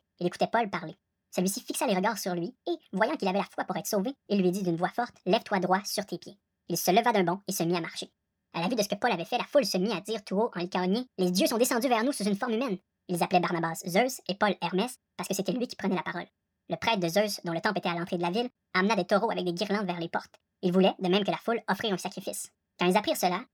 Il écoutait Paul parler. Celui-ci fixa les regards sur lui, et, voyant qu'il avait la foi pour être sauvé, il lui dit d'une voix forte. Lève-toi droit sur tes pieds. Il se leva d'un bond et se mit à marcher. À la vue de ce que Paul avait fait, la foule se mit à dire tout haut en lycaonien. Les dieux sont descendus vers nous sous une forme humaine. Ils appelaient Barnabas Zeus et Paul Hermès, parce que c'était lui qui prenait la parole. Le prêtre de Zeus, dont le temple était à l'entrée de la ville, Amena des taureaux avec des guirlandes vers les portes. Ils voulaient, de même que la foule, offrir un sacrifice. Quand ils apprirent cela,